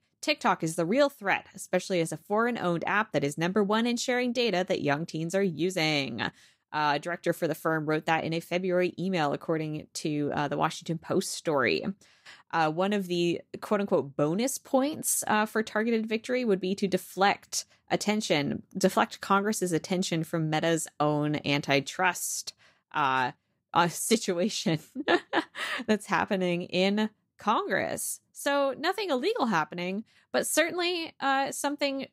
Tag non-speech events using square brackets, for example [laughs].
TikTok is the real threat, especially as a foreign owned app that is number one in sharing data that young teens are using. A uh, director for the firm wrote that in a February email, according to uh, the Washington Post story. Uh, one of the quote unquote bonus points uh, for targeted victory would be to deflect attention, deflect Congress's attention from Meta's own antitrust uh, uh, situation [laughs] that's happening in Congress. So nothing illegal happening, but certainly uh, something